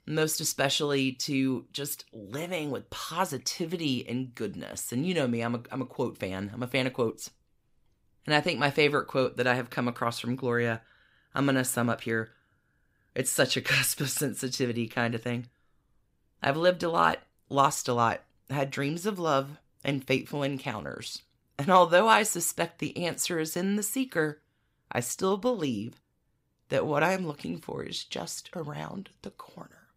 Most especially to just living with positivity and goodness. And you know me, I'm a, I'm a quote fan. I'm a fan of quotes. And I think my favorite quote that I have come across from Gloria, I'm going to sum up here. It's such a cusp of sensitivity kind of thing. I've lived a lot, lost a lot, had dreams of love and fateful encounters. And although I suspect the answer is in the seeker, I still believe that what I'm looking for is just around the corner.